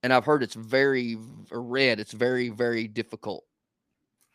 and I've heard it's very uh, read, it's very, very difficult